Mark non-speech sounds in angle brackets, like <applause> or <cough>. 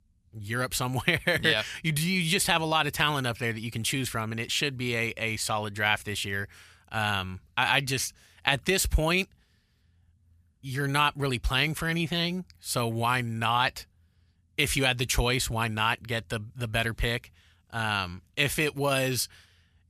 Europe somewhere. Yeah. <laughs> you you just have a lot of talent up there that you can choose from, and it should be a, a solid draft this year. Um, I, I just at this point, you're not really playing for anything, so why not? If you had the choice, why not get the the better pick? Um, if it was,